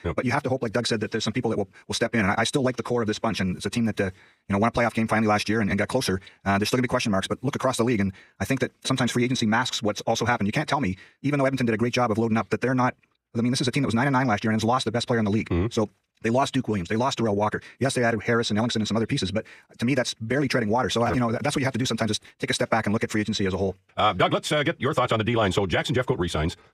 but you have to hope, like Doug said, that there's some people that will will step in, and I, I still like the core of this bunch, and it's a team that uh, you know won a playoff game finally last year and, and got closer. Uh, there's still going to be question marks, but look across the league, and I think that sometimes free agency masks what's also happened. You can't tell me, even though Edmonton did a great job of loading up, that they're not—I mean, this is a team that was 9-9 nine and nine last year and has lost the best player in the league. Mm-hmm. So they lost Duke Williams. They lost Darrell Walker. Yes, they added Harris and Ellingson and some other pieces, but— to me, that's barely treading water. So, sure. I, you know, that, that's what you have to do sometimes is take a step back and look at free agency as a whole. Uh, Doug, let's uh, get your thoughts on the D line. So, Jackson Jeffcoat resigns.